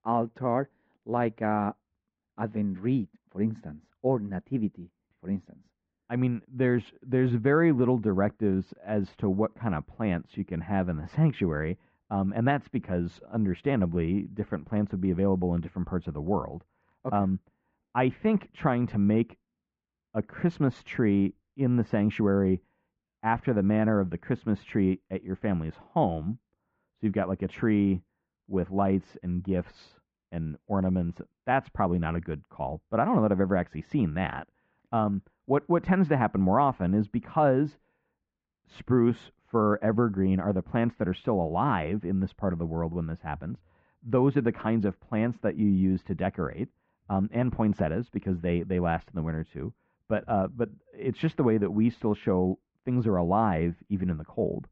altar like uh, Advent wreath, for instance, or nativity, for instance. I mean, there's there's very little directives as to what kind of plants you can have in the sanctuary, um, and that's because, understandably, different plants would be available in different parts of the world. Okay. Um, I think trying to make a Christmas tree in the sanctuary after the manner of the Christmas tree at your family's home, so you've got like a tree with lights and gifts and ornaments, that's probably not a good call. But I don't know that I've ever actually seen that. Um, what, what tends to happen more often is because spruce for evergreen are the plants that are still alive in this part of the world when this happens those are the kinds of plants that you use to decorate um, and poinsettias because they they last in the winter too but uh, but it's just the way that we still show things are alive even in the cold